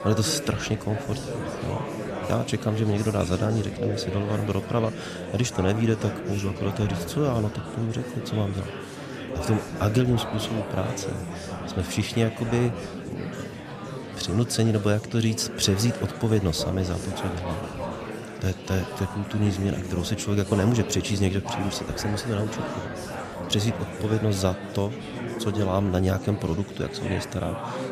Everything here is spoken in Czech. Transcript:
Ono je to strašně komfortní, jo? Já čekám, že mi někdo dá zadání, řekne mi, jestli dolova nebo doprava, a když to nevíde, tak můžu akorát toho říct, co já, no tak to mi řekli, co mám dělat. A v tom agilním způsobu práce jsme všichni jakoby přinuceni, nebo jak to říct, převzít odpovědnost sami za to, co děláme. To je, to je, to je kulturní změna, kterou se člověk jako nemůže přečíst někde v přírušce, tak se musíme naučit chovat. Převzít odpovědnost za to, co dělám na nějakém produktu, jak se o něj starám,